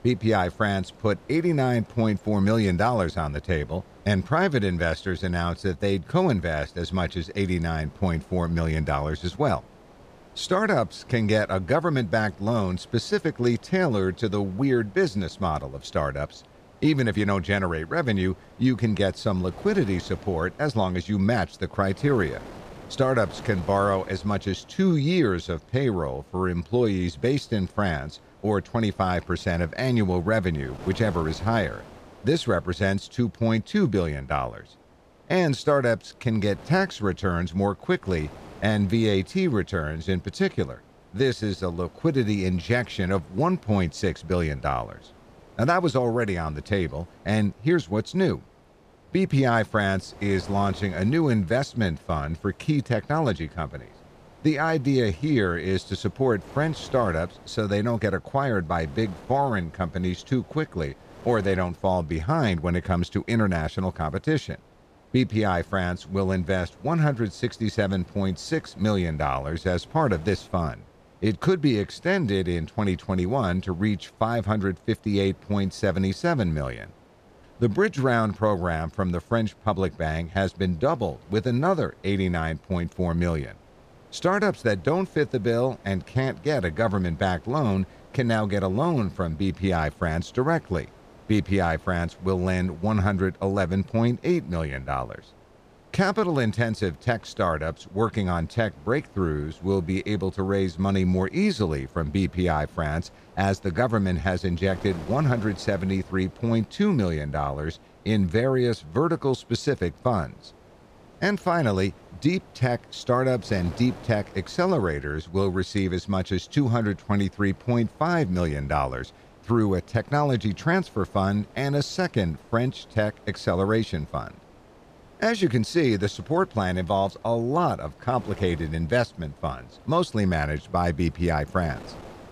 BPI France put $89.4 million on the table, and private investors announced that they'd co invest as much as $89.4 million as well. Startups can get a government backed loan specifically tailored to the weird business model of startups. Even if you don't generate revenue, you can get some liquidity support as long as you match the criteria. Startups can borrow as much as two years of payroll for employees based in France or 25% of annual revenue, whichever is higher. This represents $2.2 billion. And startups can get tax returns more quickly. And VAT returns in particular. This is a liquidity injection of $1.6 billion. Now, that was already on the table, and here's what's new BPI France is launching a new investment fund for key technology companies. The idea here is to support French startups so they don't get acquired by big foreign companies too quickly or they don't fall behind when it comes to international competition. BPI France will invest $167.6 million as part of this fund. It could be extended in 2021 to reach $558.77 million. The Bridge Round program from the French Public Bank has been doubled with another $89.4 million. Startups that don't fit the bill and can't get a government backed loan can now get a loan from BPI France directly. BPI France will lend $111.8 million. Capital intensive tech startups working on tech breakthroughs will be able to raise money more easily from BPI France as the government has injected $173.2 million in various vertical specific funds. And finally, deep tech startups and deep tech accelerators will receive as much as $223.5 million. Through a technology transfer fund and a second French tech acceleration fund. As you can see, the support plan involves a lot of complicated investment funds, mostly managed by BPI France.